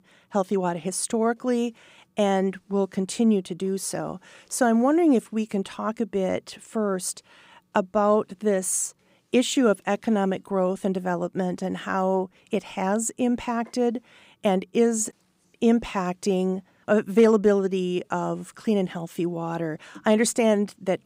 healthy water historically and will continue to do so. So I'm wondering if we can talk a bit first about this issue of economic growth and development and how it has impacted and is impacting. Availability of clean and healthy water. I understand that